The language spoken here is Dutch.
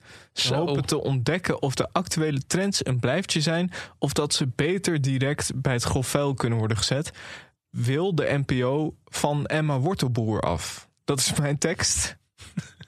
Ze hopen te ontdekken of de actuele trends een blijftje zijn of dat ze beter direct bij het gofel kunnen worden gezet, wil de NPO van Emma Wortelboer af. Dat is mijn tekst.